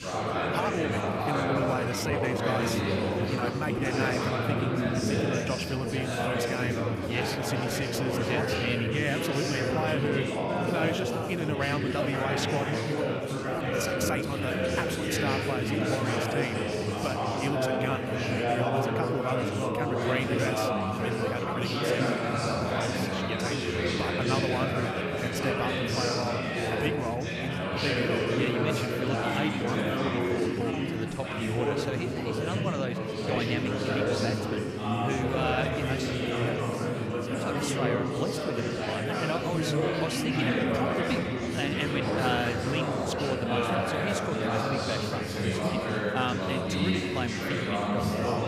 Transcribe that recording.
heartwarming in a little way to see these guys you know make their names and I'm thinking in particular Josh Phillippe in the first game yes. for the Sydney Sixers was pl- outstanding yeah absolutely a player who you know is just in and around the WA squad you wouldn't can, you wouldn't say he's one of the absolute star players of the Warriors team but he looks a gun in the BBL. And there's a couple of others as well. Cameron Green, who has admittedly had a pretty good season in WA's Shield yep. team, but another one who can step up and play a role, a big role in the BBL. Yeah, you mentioned Philippi, 81 or 44 balls at the top of the order. So he's, he's another one of those dynamic keeper batsmen who, yeah. uh, you know, it, it seems like Australia are blessed with them at the moment. And I, I was yeah. I was thinking, it prompted me, and when uh, Lynn scored the most runs, so he scored the most big bash runs, Chris Lynn, mm-hmm. um, and terrific playing. We think of him belting the ball